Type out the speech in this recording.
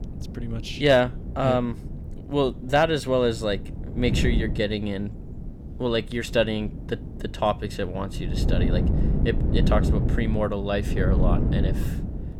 It's pretty much yeah. yeah. Um, well, that as well as like make sure you're getting in. Well, like you're studying the, the topics it wants you to study, like it, it talks about pre mortal life here a lot, and if